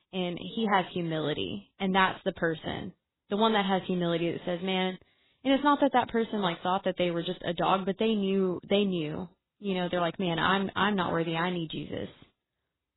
and he has humility, and that's the person—the one that has humility—that says, "Man," and it's not that that person like thought that they were just a dog, but they knew, they knew, you know, they're like, "Man, I'm I'm not worthy. I need Jesus."